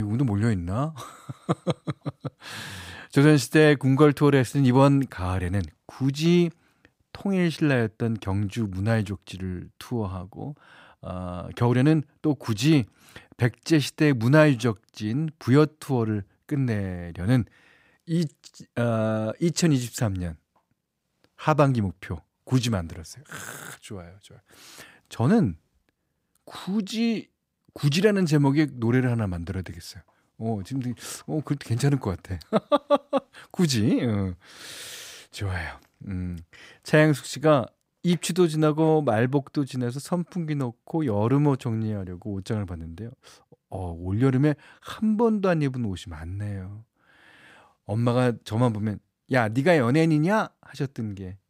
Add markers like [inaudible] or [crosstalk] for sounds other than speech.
몰려 있나? [laughs] 조선 시대 궁궐 투어를 했으니 이번 가을에는 굳이 통일신라였던 경주 문화유적지를 투어하고, 어, 겨울에는 또 굳이 백제시대 문화유적지인 부여투어를 끝내려는 이 어, 2023년 하반기 목표, 굳이 만들었어요. 아, 좋아요, 좋아 저는 굳이, 굳이라는 제목의 노래를 하나 만들어야 되겠어요. 어, 지금도 어, 그래도 괜찮을 것 같아. [laughs] 굳이? 어. 좋아요. 음 차영숙 씨가 입추도 지나고 말복도 지나서 선풍기 넣고 여름옷 정리하려고 옷장을 봤는데요. 어, 올여름에 한 번도 안 입은 옷이 많네요. 엄마가 저만 보면 야 니가 연예인이냐 하셨던 게